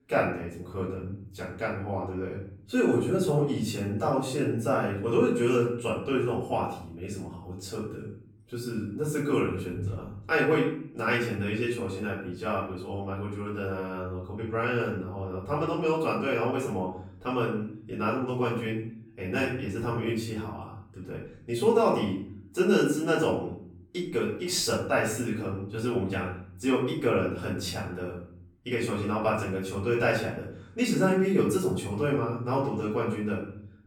干嘞，怎么可能讲干话对不对？所以我觉得从以前到现在，我都会觉得转对这种话题没什么好扯的。就是那是个人选择啊，那、啊、也会拿以前的一些球星来比较，比如说 Michael Jordan 啊，然后 Kobe Bryant，然后呢，後他们都没有转队，然后为什么他们也拿这么多冠军？哎、欸，那也是他们运气好啊，对不对？你说到底真的是那种一个一省带四坑，就是我们讲只有一个人很强的一个球星，然后把整个球队带起来的。历史上 NBA 有这种球队吗？然后夺得冠军的